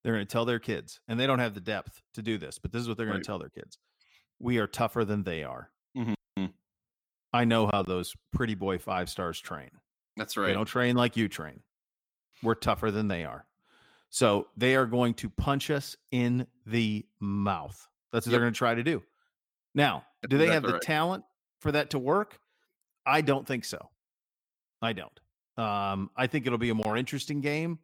they're going to tell their kids, and they don't have the depth to do this, but this is what they're going right. to tell their kids. We are tougher than they are. I know how those pretty boy five stars train. That's right. They don't train like you train. We're tougher than they are. So they are going to punch us in the mouth. That's what yep. they're going to try to do. Now, do That's they have right. the talent for that to work? I don't think so. I don't. Um, I think it'll be a more interesting game.